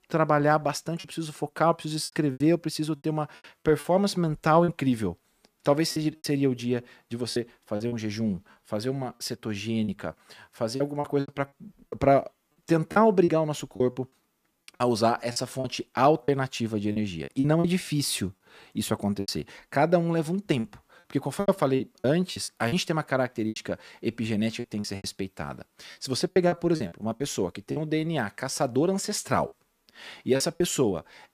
trabalhar bastante, eu preciso focar, eu preciso escrever, eu preciso ter uma performance mental incrível. Talvez seria o dia de você fazer um jejum, fazer uma cetogênica, fazer alguma coisa para tentar obrigar o nosso corpo. A usar essa fonte alternativa de energia. E não é difícil isso acontecer. Cada um leva um tempo. Porque, conforme eu falei antes, a gente tem uma característica epigenética que tem que ser respeitada. Se você pegar, por exemplo, uma pessoa que tem um DNA caçador ancestral, e essa pessoa